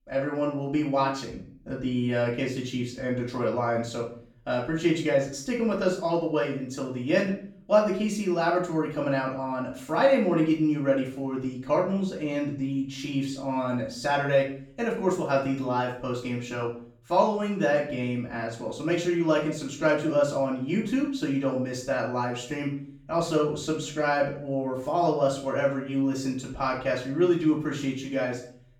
Everyone will be watching the Kansas City Chiefs and Detroit Lions. So I uh, appreciate you guys sticking with us all the way until the end. We'll have the KC Laboratory coming out on Friday morning, getting you ready for the Cardinals and the Chiefs on Saturday. And of course, we'll have the live postgame show following that game as well. So make sure you like and subscribe to us on YouTube so you don't miss that live stream. And also, subscribe or follow us wherever you listen to podcasts. We really do appreciate you guys